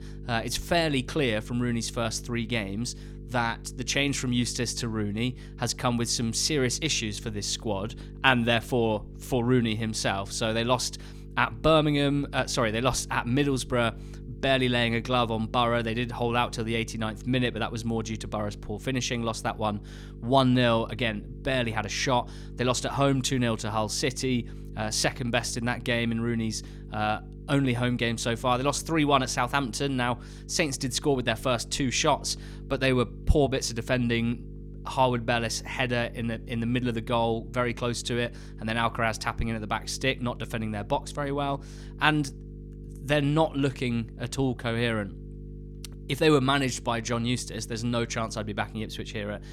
uh, it's fairly clear from Rooney's first three games that the change from Eustace to Rooney has come with some serious issues for this squad and therefore for Rooney himself. So they lost. At Birmingham, uh, sorry, they lost at Middlesbrough, barely laying a glove on Borough. They did hold out till the 89th minute, but that was more due to Borough's poor finishing. Lost that one 1 0. Again, barely had a shot. They lost at home 2 0 to Hull City, uh, second best in that game in Rooney's uh, only home game so far. They lost 3 1 at Southampton. Now, Saints did score with their first two shots, but they were poor bits of defending harwood bellis header in the, in the middle of the goal very close to it and then alcaraz tapping in at the back stick not defending their box very well and they're not looking at all coherent if they were managed by john eustace there's no chance i'd be backing ipswich here at